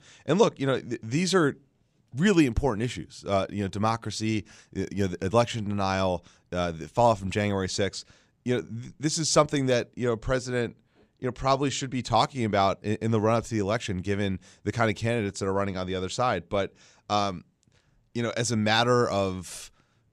And look, you know, th- these are really important issues. Uh, you know, democracy, you know, the election denial. Uh, the off from January 6th. you know, th- this is something that you know President, you know, probably should be talking about in, in the run up to the election, given the kind of candidates that are running on the other side. But, um, you know, as a matter of